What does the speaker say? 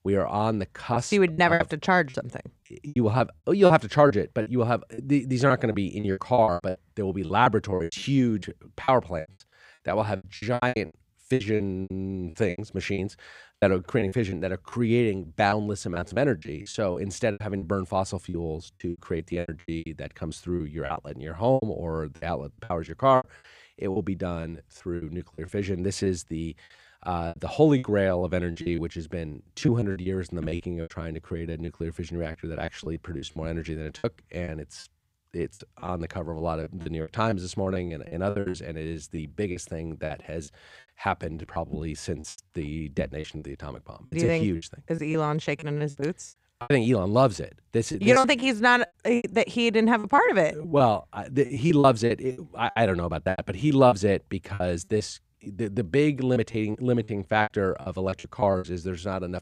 we are on the cusp. So you would never of, have to charge something you will have you'll have to charge it but you will have these aren't going to be in your car but there will be laboratories huge power plants that will have giant fission things machines that are creating fission that are creating boundless amounts of energy so instead of having to burn fossil fuels to create the energy that comes through your outlet in your home or the outlet that powers your car it will be done through nuclear fission this is the uh, the holy grail of energy, which has been 200 years in the making of trying to create a nuclear fission reactor that actually produced more energy than it took, and it's it's on the cover of a lot of the New York Times this morning and, and others, and it is the biggest thing that has happened probably since the detonation of the atomic bomb. It's a think, huge thing. Is Elon shaking in his boots? I think Elon loves it. This, this you don't think he's not a, that he didn't have a part of it? Well, I, the, he loves it. it I, I don't know about that, but he loves it because this. The, the big limiting limiting factor of electric cars is there's not